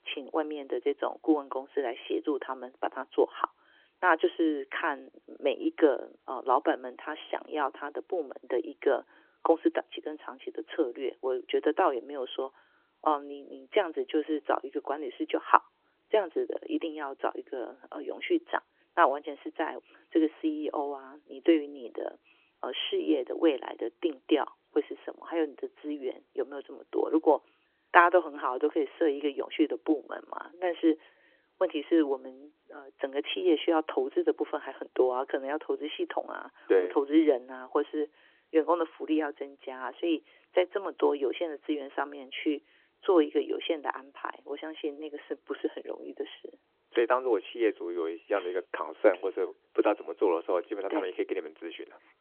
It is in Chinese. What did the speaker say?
请外面的这种顾问公司来协助他们把它做好。那就是看每一个呃老板们他想要他的部门的一个公司短期跟长期的策略。我觉得倒也没有说哦、呃，你你这样子就是找一个管理师就好，这样子的一定要找一个呃永续长。那完全是在这个 CEO 啊，你对于你的。呃，事业的未来的定调会是什么？还有你的资源有没有这么多？如果大家都很好，都可以设一个永续的部门嘛？但是问题是我们呃，整个企业需要投资的部分还很多啊，可能要投资系统啊，对，投资人啊，或是员工的福利要增加、啊，所以在这么多有限的资源上面去做一个有限的安排，我相信那个是不是很容易的事？所以，当我企业主有一样的一个 concern 或者不知道怎么做的时候，基本上他们也可以给你们咨询的